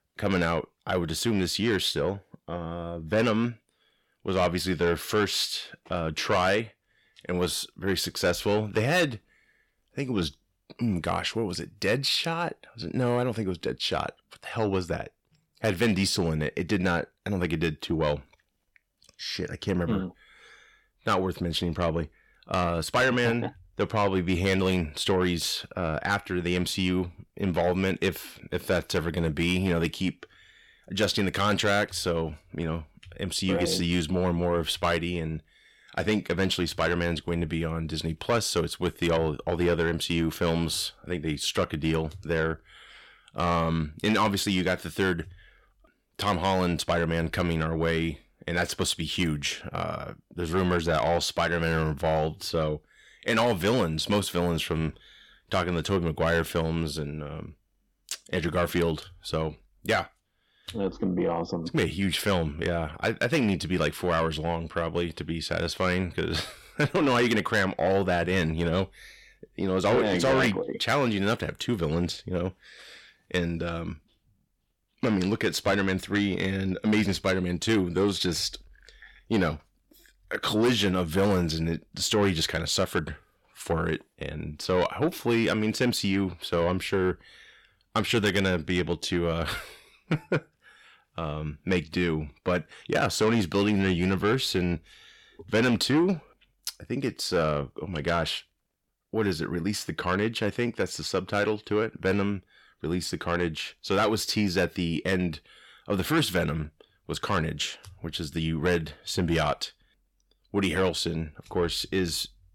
Coming out, I would assume this year still. Uh Venom was obviously their first uh try and was very successful. They had I think it was gosh, what was it? Dead shot? No, I don't think it was Dead Shot. What the hell was that? It had Ven Diesel in it. It did not I don't think it did too well. Shit, I can't remember. Mm. Not worth mentioning probably. Uh Spider Man. They'll probably be handling stories uh, after the MCU involvement, if if that's ever going to be. You know, they keep adjusting the contract, so you know MCU right. gets to use more and more of Spidey, and I think eventually Spider Man is going to be on Disney Plus, so it's with the all, all the other MCU films. I think they struck a deal there, um, and obviously you got the third Tom Holland Spider Man coming our way, and that's supposed to be huge. Uh, there's rumors that all Spider man are involved, so and all villains most villains from talking to the toby mcguire films and um, andrew garfield so yeah that's gonna be awesome it's gonna be a huge film yeah i, I think it needs to be like four hours long probably to be satisfying because i don't know how you're gonna cram all that in you know you know it's, always, yeah, exactly. it's already challenging enough to have two villains you know and um i mean look at spider-man 3 and amazing spider-man 2 those just you know a collision of villains, and it, the story just kind of suffered for it. And so, hopefully, I mean, it's MCU, so I'm sure, I'm sure they're gonna be able to uh um, make do. But yeah, Sony's building their universe, and Venom Two, I think it's, uh oh my gosh, what is it? Release the Carnage? I think that's the subtitle to it. Venom, Release the Carnage. So that was teased at the end of the first Venom was Carnage, which is the Red Symbiote. Woody Harrelson, of course, is